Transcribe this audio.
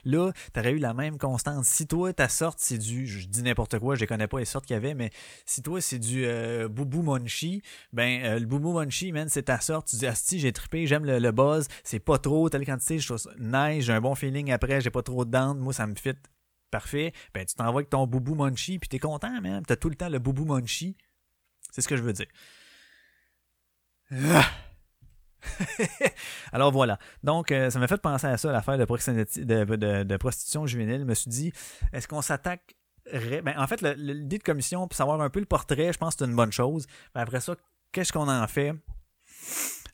Là, t'aurais eu la même constante. Si toi ta sorte c'est du. je dis n'importe quoi, je connais pas les sortes qu'il y avait, mais si toi c'est du euh, boubou munchie, ben euh, le boobo munchie, c'est ta sorte ah, si, j'ai tripé, j'aime le, le buzz, c'est pas trop telle quantité, je nice, j'ai un bon feeling après, j'ai pas trop de dents, moi ça me fit, Parfait. Ben tu t'envoies avec ton boubou munchie, pis t'es content, même. T'as tout le temps le boubou munchie? C'est ce que je veux dire. Alors voilà. Donc, ça m'a fait penser à ça, l'affaire de prostitution juvénile. Je me suis dit, est-ce qu'on s'attaque. Ben en fait, le, le, l'idée de commission, pour savoir un peu le portrait, je pense que c'est une bonne chose. Bien, après ça, qu'est-ce qu'on en fait?